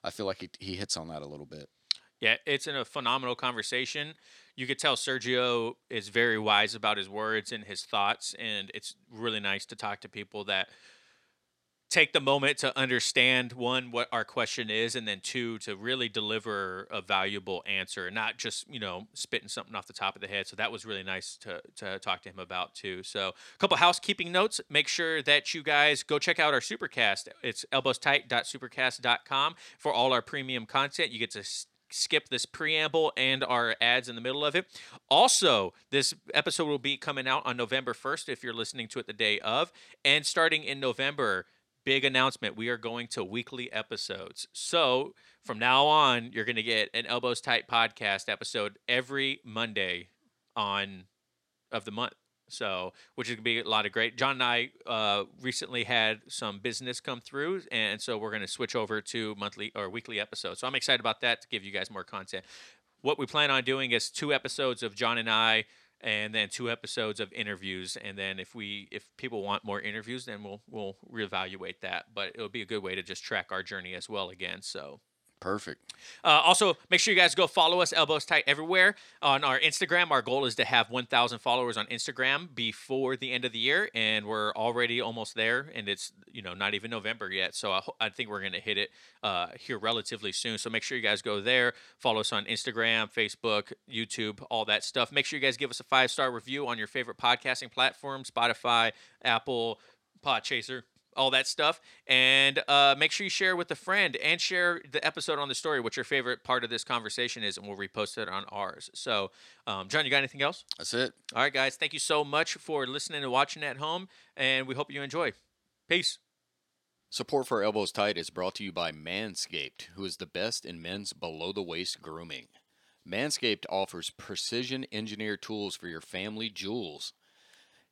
i feel like he, he hits on that a little bit yeah, it's in a phenomenal conversation. You could tell Sergio is very wise about his words and his thoughts. And it's really nice to talk to people that take the moment to understand one, what our question is, and then two, to really deliver a valuable answer, not just, you know, spitting something off the top of the head. So that was really nice to to talk to him about, too. So, a couple housekeeping notes. Make sure that you guys go check out our Supercast. It's elbowstight.supercast.com for all our premium content. You get to skip this preamble and our ads in the middle of it also this episode will be coming out on november 1st if you're listening to it the day of and starting in november big announcement we are going to weekly episodes so from now on you're gonna get an elbows tight podcast episode every monday on of the month so which is going to be a lot of great john and i uh, recently had some business come through and so we're going to switch over to monthly or weekly episodes so i'm excited about that to give you guys more content what we plan on doing is two episodes of john and i and then two episodes of interviews and then if we if people want more interviews then we'll we'll reevaluate that but it'll be a good way to just track our journey as well again so perfect uh, also make sure you guys go follow us elbows tight everywhere on our instagram our goal is to have 1000 followers on instagram before the end of the year and we're already almost there and it's you know not even november yet so i, ho- I think we're going to hit it uh, here relatively soon so make sure you guys go there follow us on instagram facebook youtube all that stuff make sure you guys give us a five star review on your favorite podcasting platform spotify apple pod chaser all that stuff. And uh, make sure you share with a friend and share the episode on the story, what your favorite part of this conversation is, and we'll repost it on ours. So, um, John, you got anything else? That's it. All right, guys. Thank you so much for listening and watching at home. And we hope you enjoy. Peace. Support for Elbows Tight is brought to you by Manscaped, who is the best in men's below the waist grooming. Manscaped offers precision engineer tools for your family jewels.